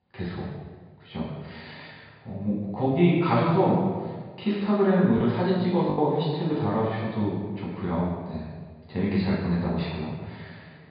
계속, 그렇죠? 어, 뭐 거기 가셔서 키스타그램 뭐 이런 사진 찍어서 해시태그 달아주셔도 좋고요. 네, 재밌게 잘 보내다 오시고요.